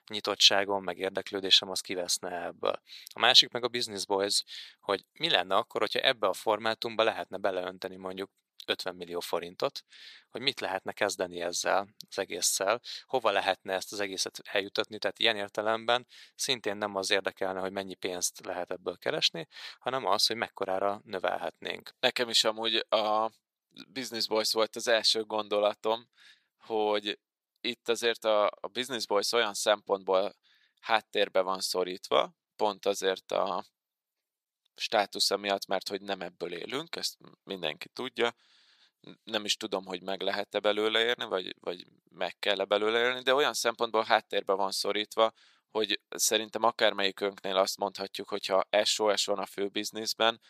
nyitottságom, meg érdeklődésem az kiveszne ebből. A másik meg a Business Boys, hogy mi lenne akkor, hogyha ebbe a formátumba lehetne beleönteni mondjuk 50 millió forintot, hogy mit lehetne kezdeni ezzel az egészszel, hova lehetne ezt az egészet eljutatni, tehát ilyen értelemben szintén nem az érdekelne, hogy mennyi pénzt lehet ebből keresni, hanem az, hogy mekkorára növelhetnénk. Nekem is amúgy a Business Boys volt az első gondolatom, hogy itt azért a, a, Business Boys olyan szempontból háttérbe van szorítva, pont azért a státusza miatt, mert hogy nem ebből élünk, ezt mindenki tudja, nem is tudom, hogy meg lehet-e belőle érni, vagy, vagy meg kell-e belőle érni, de olyan szempontból háttérbe van szorítva, hogy szerintem akármelyik azt mondhatjuk, hogyha SOS van a fő bizniszben,